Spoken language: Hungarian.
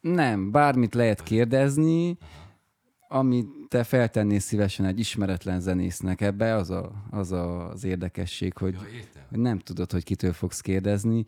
Nem, bármit lehet kérdezni, Aha. Amit te feltennél szívesen egy ismeretlen zenésznek ebbe, az a, az, az érdekesség, hogy ja, nem tudod, hogy kitől fogsz kérdezni,